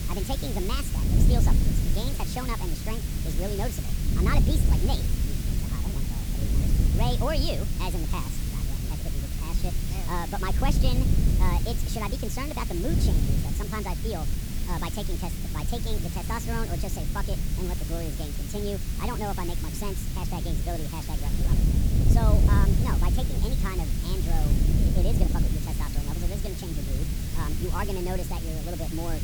I've been taking the Mastack from steel supplements. The gains have shown up and the strength is really noticeable. I'm not a beast like Nate, meaning Nate Tejada, one of our elite members, Ray, or you, as in the past. God damn, you had to hit me with the past shit. Damn. Uh, but my question uh, it's, should I be concerned about the mood changes that sometimes I feel? Uh, by taking test by taking the testosterone or just say fuck it and let the glorious gains continue. I don't know if I make much sense. Hashtag gains ability, hashtag reps for Robert Frank. So, um, no, by taking any kind of Andro, it, it is going to fuck with your testosterone levels. It is going to change your mood. Um, you are going to notice that you're a little bit more